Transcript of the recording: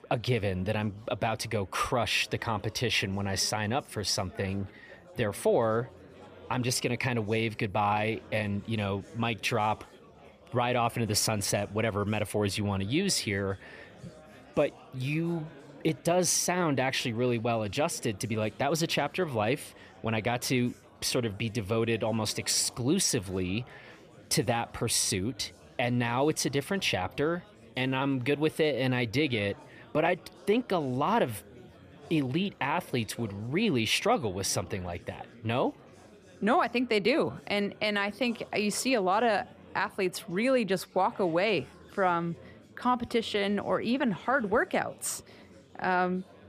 a given that I'm about to go crush the competition when I sign up for something. Therefore, I'm just going to kind of wave goodbye and, you know, mic drop right off into the sunset, whatever metaphors you want to use here. But you, it does sound actually really well adjusted to be like, that was a chapter of life when I got to sort of be devoted almost exclusively to that pursuit. And now it's a different chapter and I'm good with it and I dig it. But I think a lot of elite athletes would really struggle with something like that. No? No, I think they do and and I think you see a lot of athletes really just walk away from competition or even hard workouts um